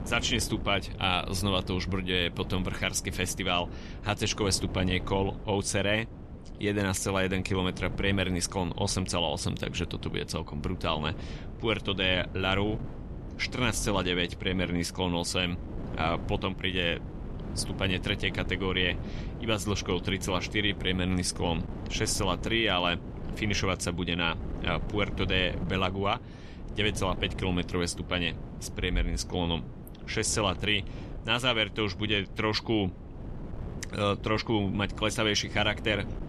začne stúpať a znova to už brde potom vrchársky festival, hacečkové stúpanie kol O.C.R., 11,1 km, priemerný sklon 8,8, takže to tu bude celkom brutálne. Puerto de la Rue, 14,9, priemerný sklon 8, a potom príde stúpanie 3. kategórie, iba s dĺžkou 3,4, priemerný sklon 6,3, ale finišovať sa bude na Puerto de Belagua, 9,5 km stúpanie s priemerným sklonom 6,3. Na záver to už bude trošku, trošku mať klesavejší charakter,